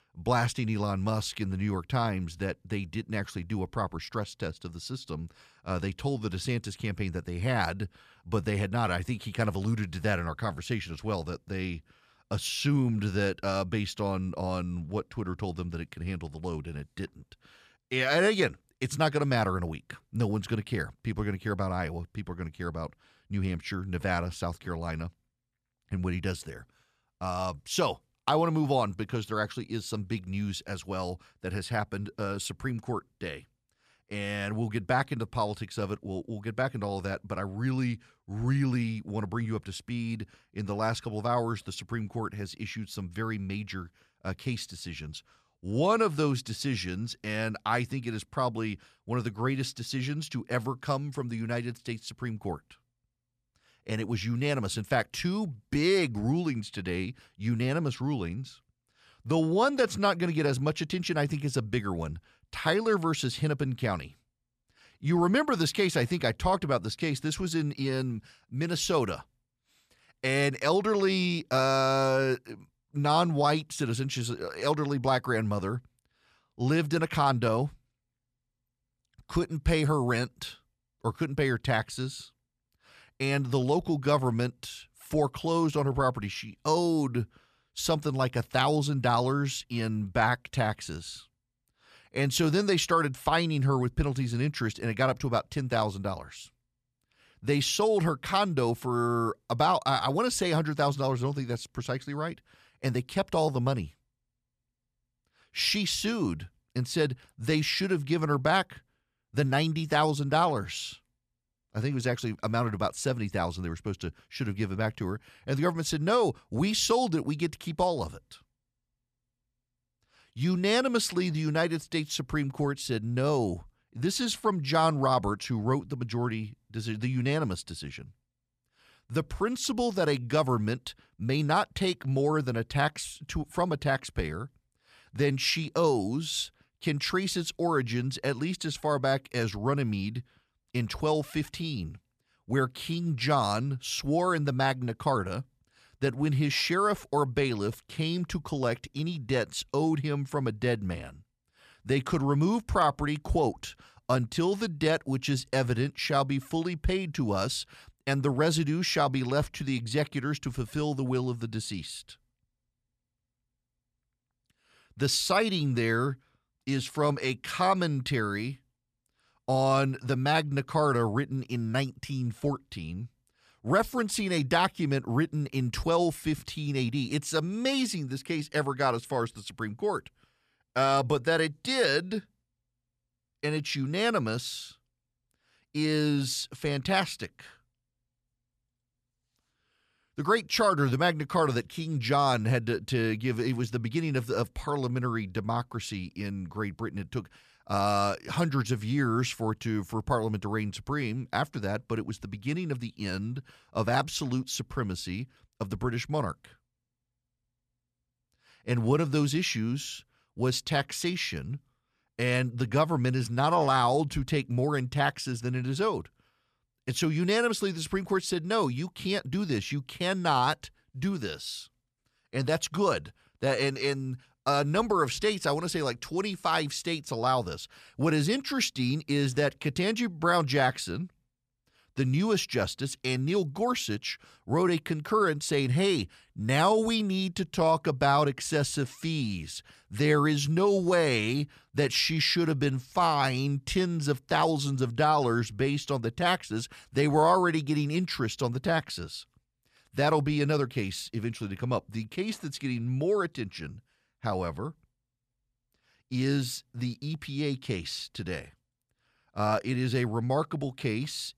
blasting Elon Musk in the New York Times that they didn't actually do a proper stress test of the system. Uh, they told the DeSantis campaign that they had, but they had not. I think he kind of alluded to that in our conversation as well that they assumed that uh, based on on what Twitter told them that it could handle the load and it didn't. Yeah, and again it's not going to matter in a week no one's going to care people are going to care about iowa people are going to care about new hampshire nevada south carolina and what he does there uh, so i want to move on because there actually is some big news as well that has happened uh, supreme court day and we'll get back into politics of it we'll, we'll get back into all of that but i really really want to bring you up to speed in the last couple of hours the supreme court has issued some very major uh, case decisions one of those decisions, and I think it is probably one of the greatest decisions to ever come from the United States Supreme Court. And it was unanimous. In fact, two big rulings today, unanimous rulings. The one that's not going to get as much attention, I think, is a bigger one Tyler versus Hennepin County. You remember this case. I think I talked about this case. This was in, in Minnesota. And elderly. Uh, non-white citizen, she's an elderly black grandmother, lived in a condo, couldn't pay her rent or couldn't pay her taxes, and the local government foreclosed on her property. she owed something like $1,000 in back taxes. and so then they started fining her with penalties and interest, and it got up to about $10,000. they sold her condo for about, i, I want to say $100,000, i don't think that's precisely right. And they kept all the money. She sued and said they should have given her back the $90,000. I think it was actually amounted to about $70,000 they were supposed to should have given back to her. And the government said, no, we sold it, we get to keep all of it. Unanimously, the United States Supreme Court said, no. This is from John Roberts, who wrote the majority decision, the unanimous decision. The principle that a government may not take more than a tax to, from a taxpayer than she owes can trace its origins at least as far back as Runnymede in 1215, where King John swore in the Magna Carta that when his sheriff or bailiff came to collect any debts owed him from a dead man, they could remove property quote until the debt which is evident shall be fully paid to us. And the residue shall be left to the executors to fulfill the will of the deceased. The citing there is from a commentary on the Magna Carta written in 1914, referencing a document written in 1215 AD. It's amazing this case ever got as far as the Supreme Court, Uh, but that it did and it's unanimous is fantastic. The Great Charter, the Magna Carta that King John had to, to give, it was the beginning of, of parliamentary democracy in Great Britain. It took uh, hundreds of years for, it to, for parliament to reign supreme after that, but it was the beginning of the end of absolute supremacy of the British monarch. And one of those issues was taxation, and the government is not allowed to take more in taxes than it is owed. And so unanimously the Supreme Court said no, you can't do this. You cannot do this. And that's good. That and in, in a number of states, I want to say like twenty five states allow this. What is interesting is that Katanji Brown Jackson the newest justice and Neil Gorsuch wrote a concurrent saying, Hey, now we need to talk about excessive fees. There is no way that she should have been fined tens of thousands of dollars based on the taxes. They were already getting interest on the taxes. That'll be another case eventually to come up. The case that's getting more attention, however, is the EPA case today. Uh, it is a remarkable case